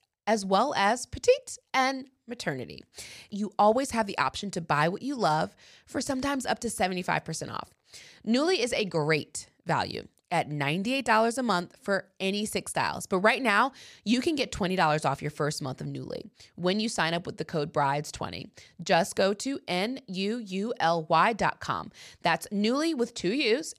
as well as petite and Maternity, you always have the option to buy what you love for sometimes up to 75% off. Newly is a great value. At $98 a month for any six styles. But right now, you can get $20 off your first month of newly when you sign up with the code BRIDES20. Just go to N U U L Y dot com. That's newly with two U's